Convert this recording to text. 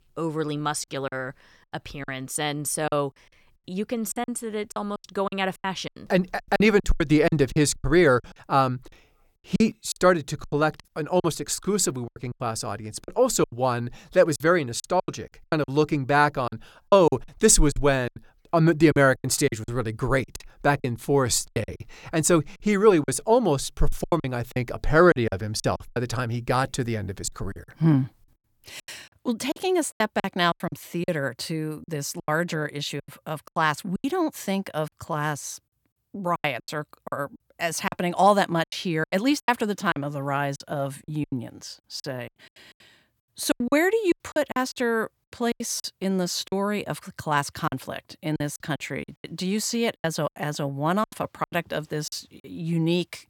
overly muscular. Appearance and so, you can sense that it's almost going out of fashion. And and even toward the end of his career, um, he started to collect an almost exclusively working class audience, but also one that was very nostalgic, kind of looking back on, oh, this was when the American stage was really great back in Forest Day. And so he really was almost performing, I think, a parody of himself by the time he got to the end of his career. Hmm well, taking a step back now from theater to this larger issue of, of class, we don't think of class riots or, or as happening all that much here, at least after the time of the rise of unions, say. So, where do you put Astor Place in the story of class conflict in this country? Do, do you see it as a as a one off, a product of this unique